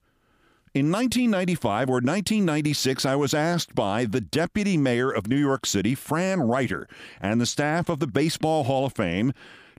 in nineteen ninety five or nineteen ninety six i was asked by the deputy mayor of new york city fran reiter and the staff of the baseball hall of fame